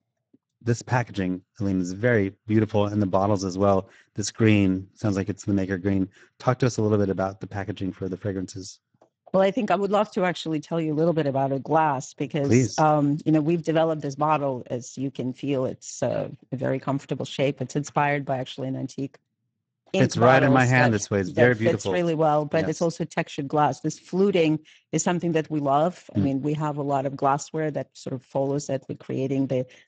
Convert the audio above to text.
This packaging, Aline, is very beautiful, and the bottles as well. This green sounds like it's the maker green. Talk to us a little bit about the packaging for the fragrances. Well, I think I would love to actually tell you a little bit about a glass because um, you know we've developed this bottle. As you can feel, it's a, a very comfortable shape. It's inspired by actually an antique. It's fits right in my that hand that this way. It's very beautiful. Fits really well, but yes. it's also textured glass. This fluting is something that we love. Mm. I mean, we have a lot of glassware that sort of follows that we're creating. the